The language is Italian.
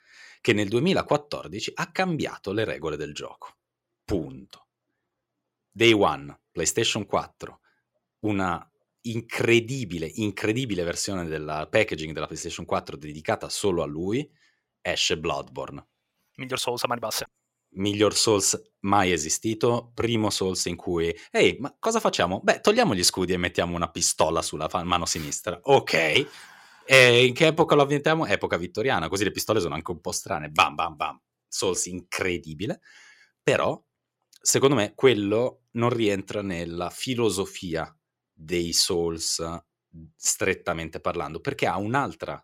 che nel 2014 ha cambiato le regole del gioco. Punto. Day One, PlayStation 4, una incredibile, incredibile versione del packaging della PlayStation 4, dedicata solo a lui. Esce Bloodborne. Miglior Souls a mani basse miglior Souls mai esistito, primo Souls in cui, ehi, ma cosa facciamo? Beh, togliamo gli scudi e mettiamo una pistola sulla mano sinistra, ok. E in che epoca lo avviamo? Epoca vittoriana, così le pistole sono anche un po' strane, bam bam bam, Souls incredibile, però secondo me quello non rientra nella filosofia dei Souls, strettamente parlando, perché ha un'altra,